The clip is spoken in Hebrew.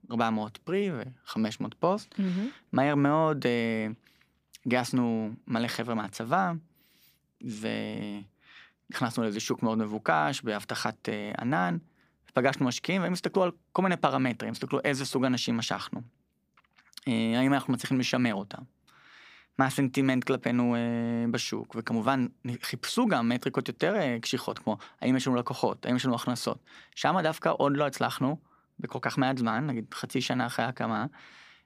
פרי ו-500 פוסט. Mm-hmm. מהר מאוד גייסנו מלא חבר'ה מהצבא והכנסנו לאיזה שוק מאוד מבוקש באבטחת ענן. פגשנו משקיעים והם הסתכלו על כל מיני פרמטרים, הסתכלו איזה סוג אנשים משכנו, האם אנחנו מצליחים לשמר אותם, מה הסנטימנט כלפינו בשוק, וכמובן חיפשו גם מטריקות יותר קשיחות כמו האם יש לנו לקוחות, האם יש לנו הכנסות, שמה דווקא עוד לא הצלחנו בכל כך מעט זמן, נגיד חצי שנה אחרי ההקמה,